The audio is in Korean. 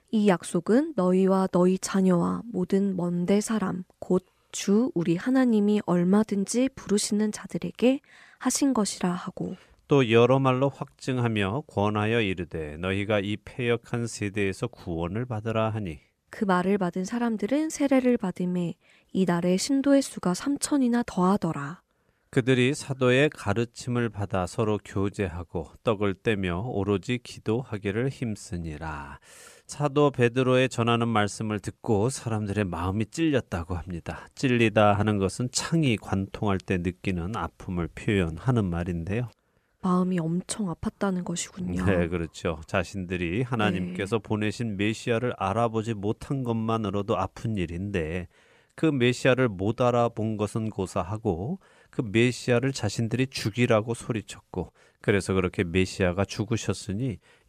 이 약속은 너희와 너희 자녀와 모든 먼데 사람 곧주 우리 하나님이 얼마든지 부르시는 자들에게 하신 것이라 하고 또 여러 말로 확증하며 권하여 이르되 너희가 이 패역한 세대에서 구원을 받으라 하니 그 말을 받은 사람들은 세례를 받음에 이 날에 신도의 수가 삼천이나 더하더라 그들이 사도의 가르침을 받아 서로 교제하고 떡을 떼며 오로지 기도하기를 힘쓰니라 사도 베드로의 전하는 말씀을 듣고 사람들의 마음이 찔렸다고 합니다. 찔리다 하는 것은 창이 관통할 때 느끼는 아픔을 표현하는 말인데요. 마음이 엄청 아팠다는 것이군요. 네, 그렇죠. 자신들이 하나님께서 네. 보내신 메시아를 알아보지 못한 것만으로도 아픈 일인데 그 메시아를 못 알아본 것은 고사하고 그 메시아를 자신들이 죽이라고 소리쳤고 그래서 그렇게 메시아가 죽으셨으니